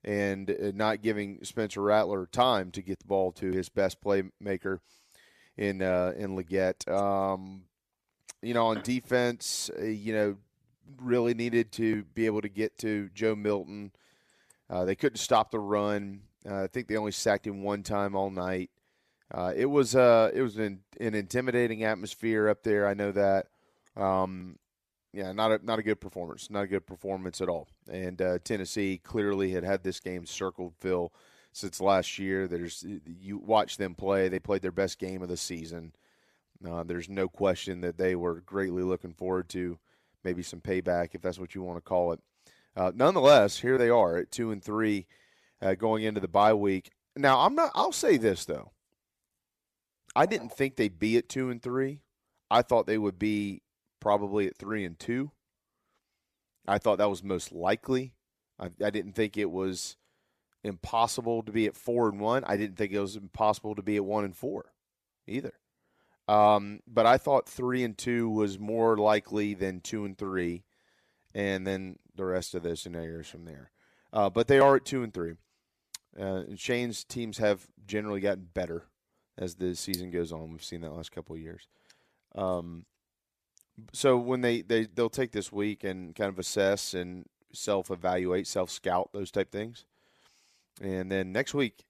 and uh, not giving Spencer Rattler time to get the ball to his best playmaker, in uh, in Leggett. Um, you know, on defense, uh, you know, really needed to be able to get to Joe Milton. Uh, they couldn't stop the run. Uh, I think they only sacked him one time all night. Uh, it was uh, it was an, an intimidating atmosphere up there. I know that. Um, yeah, not a not a good performance. Not a good performance at all. And uh, Tennessee clearly had had this game circled, Phil, since last year. There's you watch them play. They played their best game of the season. Uh, there's no question that they were greatly looking forward to maybe some payback, if that's what you want to call it. Uh, nonetheless, here they are at two and three, uh, going into the bye week. Now I'm not. I'll say this though. I didn't think they'd be at two and three. I thought they would be. Probably at three and two. I thought that was most likely. I, I didn't think it was impossible to be at four and one. I didn't think it was impossible to be at one and four either. Um, but I thought three and two was more likely than two and three, and then the rest of those scenarios from there. Uh, but they are at two and three. Uh, and Shane's teams have generally gotten better as the season goes on. We've seen that last couple of years. Um, so when they they will take this week and kind of assess and self-evaluate, self-scout those type of things. And then next week